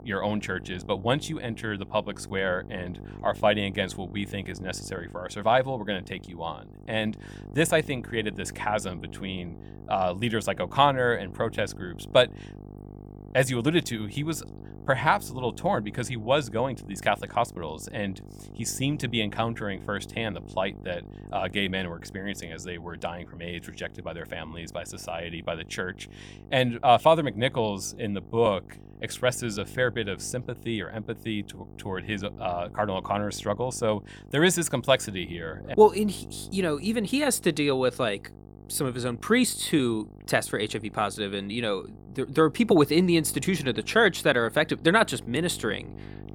your own churches, but once you enter the public square and are fighting against what we think is necessary for our survival, we're going to take you on. And this, I think, created this chasm between uh, leaders like O'Connor and protest groups. But as you alluded to, he was. Perhaps a little torn because he was going to these Catholic hospitals, and he seemed to be encountering firsthand the plight that uh, gay men were experiencing as they were dying from AIDS, rejected by their families, by society, by the church. And uh, Father McNichols, in the book, expresses a fair bit of sympathy or empathy to- toward his uh, Cardinal O'Connor's struggle. So there is this complexity here. And- well, in, you know, even he has to deal with like some of his own priests who test for hiv positive and you know there, there are people within the institution of the church that are affected they're not just ministering